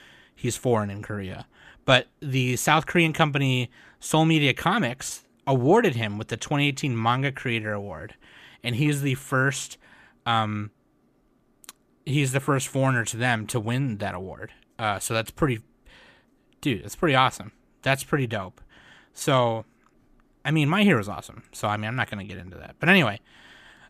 he's foreign in Korea. But the South Korean company, Soul Media Comics, awarded him with the twenty eighteen Manga Creator Award, and he's the first. Um, he's the first foreigner to them to win that award. Uh, so that's pretty. Dude, that's pretty awesome. That's pretty dope. So, I mean, my hero's awesome. So, I mean, I'm not going to get into that. But anyway,